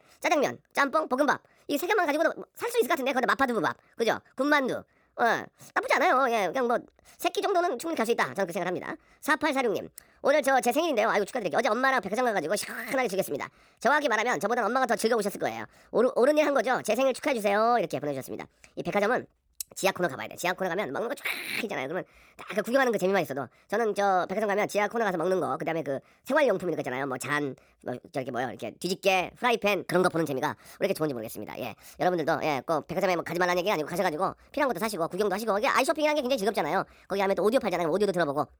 짜장면, 짬뽕, 볶음밥. 이게 3개만 가지고도 뭐 살수 있을 것 같은데. 거기다 마파두부밥. 그죠? 군만두. 어 나쁘지 않아요. 예, 그냥 뭐세끼 정도는 충분히 갈수 있다. 저는 그 생각을 합니다. 4846님. 오늘 저제 생일인데요. 아이고 축하드릴게요. 어제 엄마랑 백화점 가가지고 시원하게 즐겼습니다. 정확히 말하면 저보다는 엄마가 더 즐거우셨을 거예요. 오르, 옳은 일한 거죠. 제 생일 축하해 주세요. 이렇게 보내주셨습니다. 이 백화점은? 지하 코너 가봐야 돼. 지하 코너 가면 먹는 거쫙 있잖아요. 그러면 딱그 구경하는 그 재미만 있어도 저는 저 백화점 가면 지하 코너 가서 먹는 거, 그다음에 그 다음에 그생활용품이런거 있잖아요. 뭐 잔, 뭐 저렇게 뭐요. 이렇게 뒤집게, 프라이팬 그런 거 보는 재미가 왜 이렇게 좋은지 모르겠습니다. 예. 여러분들도 예, 꼭 백화점에 뭐 가지 말라는 얘기가 아니고 가셔가지고 필요한 것도 사시고 구경도 하시고 이게 아이쇼핑이라는 게 굉장히 즐겁잖아요. 거기 가면 또 오디오 팔잖아요. 오디오도 들어보고.